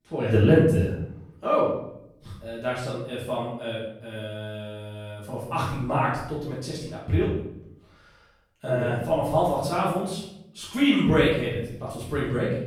oh, ja. De lente. Oh. Uh, daar is dan uh, van, uh, uh, vanaf 18 maart tot en met 16 april. Uh, oh, nee. Vanaf half acht avonds. Scream Break heet het, in plaats van Spring Break.